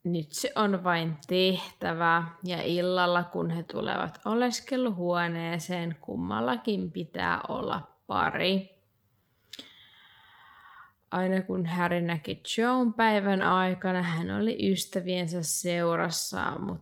nyt se on vain tehtävä, ja illalla kun he tulevat oleskeluhuoneeseen, kummallakin pitää olla pari. Aina kun Harry näki Joan päivän aikana, hän oli ystäviensä seurassa,